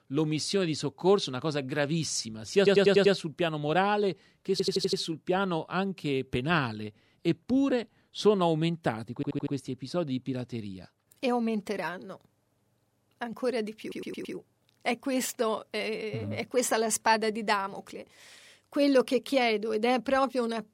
l'omissione di soccorso è una cosa gravissima, sia sul piano morale che sul piano anche penale. Eppure sono aumentati questi episodi di pirateria. E aumenteranno. Ancora di più. Questo, eh, è questa la spada di Damocle. Quello che chiedo, ed è proprio un